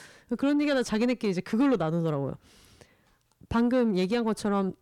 그런 얘기하다 자기네끼리 이제 그걸로 나누더라고요. 방금 얘기한 것처럼